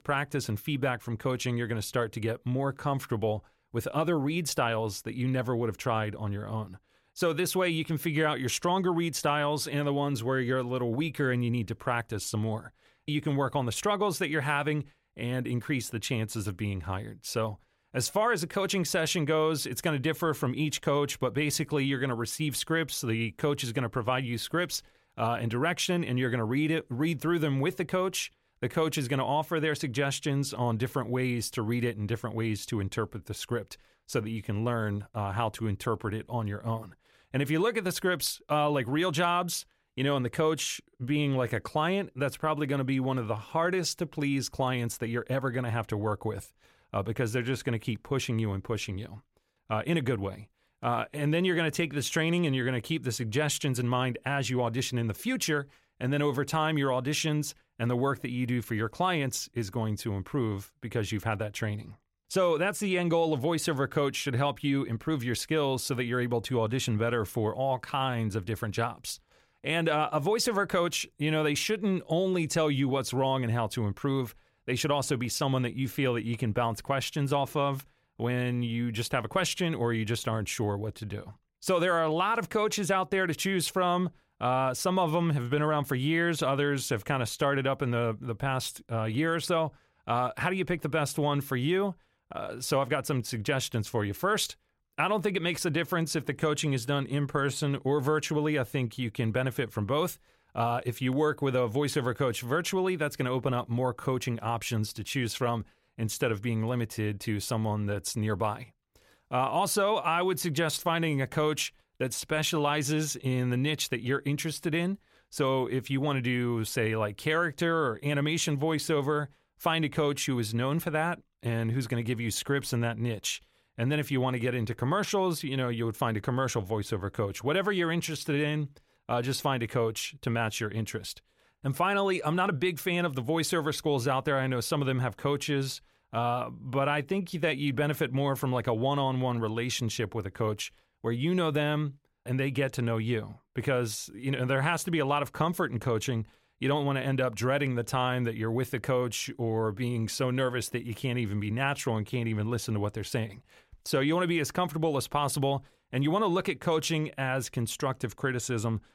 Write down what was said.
practice and feedback from coaching, you're going to start to get more comfortable. With other read styles that you never would have tried on your own. So this way you can figure out your stronger read styles and the ones where you're a little weaker and you need to practice some more. You can work on the struggles that you're having and increase the chances of being hired. So as far as a coaching session goes, it's gonna differ from each coach, but basically you're gonna receive scripts. So the coach is gonna provide you scripts uh, and direction, and you're gonna read it, read through them with the coach. The coach is going to offer their suggestions on different ways to read it and different ways to interpret the script so that you can learn uh, how to interpret it on your own. And if you look at the scripts uh, like real jobs, you know, and the coach being like a client, that's probably going to be one of the hardest to please clients that you're ever going to have to work with uh, because they're just going to keep pushing you and pushing you uh, in a good way. Uh, and then you're going to take this training and you're going to keep the suggestions in mind as you audition in the future. And then over time, your auditions and the work that you do for your clients is going to improve because you've had that training. So that's the end goal. A voiceover coach should help you improve your skills so that you're able to audition better for all kinds of different jobs. And uh, a voiceover coach, you know, they shouldn't only tell you what's wrong and how to improve, they should also be someone that you feel that you can bounce questions off of when you just have a question or you just aren't sure what to do. So, there are a lot of coaches out there to choose from. Uh, some of them have been around for years, others have kind of started up in the, the past uh, year or so. Uh, how do you pick the best one for you? Uh, so, I've got some suggestions for you. First, I don't think it makes a difference if the coaching is done in person or virtually. I think you can benefit from both. Uh, if you work with a voiceover coach virtually, that's going to open up more coaching options to choose from instead of being limited to someone that's nearby. Uh, also, I would suggest finding a coach that specializes in the niche that you're interested in. So, if you want to do, say, like character or animation voiceover, find a coach who is known for that and who's going to give you scripts in that niche. And then, if you want to get into commercials, you know, you would find a commercial voiceover coach. Whatever you're interested in, uh, just find a coach to match your interest. And finally, I'm not a big fan of the voiceover schools out there, I know some of them have coaches. Uh, but i think that you benefit more from like a one-on-one relationship with a coach where you know them and they get to know you because you know there has to be a lot of comfort in coaching you don't want to end up dreading the time that you're with the coach or being so nervous that you can't even be natural and can't even listen to what they're saying so you want to be as comfortable as possible and you want to look at coaching as constructive criticism